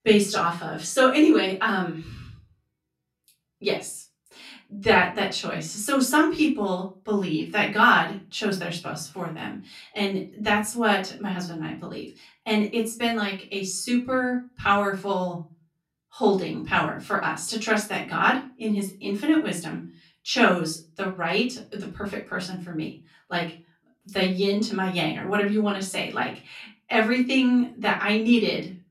based off of so anyway um yes that that choice so some people believe that god chose their spouse for them and that's what my husband and i believe and it's been like a super powerful holding power for us to trust that god in his infinite wisdom chose the right the perfect person for me like the yin to my yang or whatever you want to say like everything that i needed